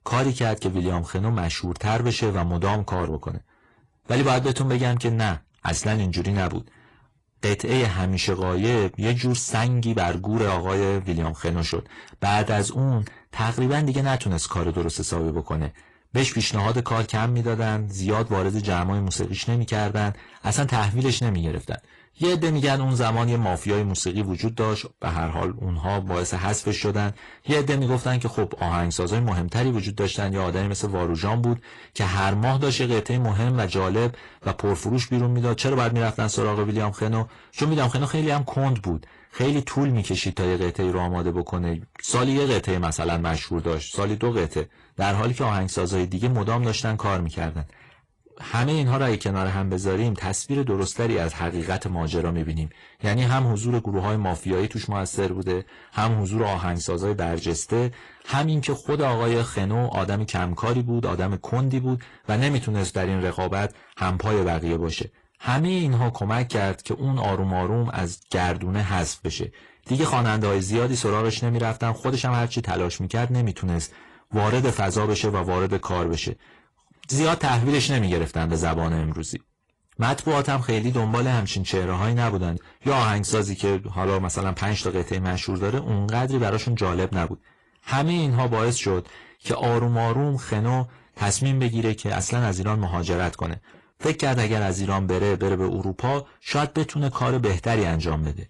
کاری کرد که ویلیام خنو مشهورتر بشه و مدام کار بکنه ولی باید بهتون بگم که نه اصلا اینجوری نبود قطعه همیشه قایب یه جور سنگی بر گور آقای ویلیام خنو شد بعد از اون تقریبا دیگه نتونست کار درست حسابی بکنه بهش پیشنهاد کار کم میدادن زیاد وارد جمعای موسیقیش نمیکردن اصلا تحویلش نمیگرفتن یه عده میگن اون زمان یه مافیای موسیقی وجود داشت به هر حال اونها باعث حذف شدن یه عده میگفتن که خب آهنگسازای مهمتری وجود داشتن یا آدمی مثل واروژان بود که هر ماه داشت یه قطعه مهم و جالب و پرفروش بیرون میداد چرا باید میرفتن سراغ ویلیام خنو چون ویلیام خنو خیلی هم کند بود خیلی طول میکشید تا یه قطعه رو آماده بکنه سالی یه قطعه مثلا مشهور داشت سال دو قطعه در حالی که آهنگسازای دیگه مدام داشتن کار میکردن همه اینها را ای کنار هم بذاریم تصویر درستری از حقیقت ماجرا میبینیم یعنی هم حضور گروه های مافیایی توش موثر بوده هم حضور آهنگسازهای برجسته هم اینکه خود آقای خنو آدم کمکاری بود آدم کندی بود و نمیتونست در این رقابت همپای بقیه باشه همه اینها کمک کرد که اون آروم آروم از گردونه حذف بشه دیگه خاننده های زیادی سراغش نمیرفتن خودش هم هرچی تلاش میکرد نمیتونست وارد فضا بشه و وارد کار بشه زیاد تحویلش نمیگرفتن به زبان امروزی مطبوعات هم خیلی دنبال همچین چهره نبودند یا آهنگسازی که حالا مثلا 5 تا قطعه مشهور داره اونقدری براشون جالب نبود همه اینها باعث شد که آروم آروم خنو تصمیم بگیره که اصلا از ایران مهاجرت کنه فکر کرد اگر از ایران بره بره به اروپا شاید بتونه کار بهتری انجام بده